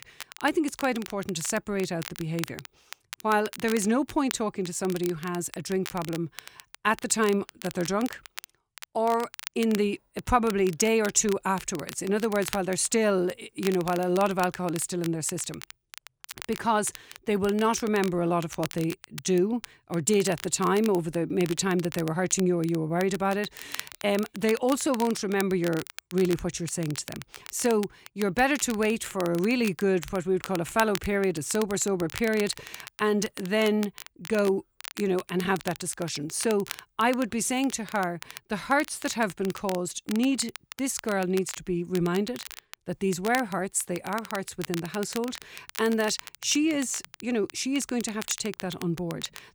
I think it's quite important to separate out the behaviour. While there is no point talking to somebody who has a drink problem at the time that they're drunk or in the probably day or two afterwards, in other words, while they're still, you know, while a lot of alcohol is still in their system because they will not remember a lot of what they do or did at the time over the maybe time that they were hurting you or you were worried about it. Um, they also won't remember your really what you're saying to them. So you're better to wait for a really good what we would call a fallow period, a sober sober period, and then go, you know, and have that discussion. So I would be saying to her, the hurts that have been caused need this girl needs to be reminded that these were hearts they are hearts within the household and that she is you know she is going to have to take that on board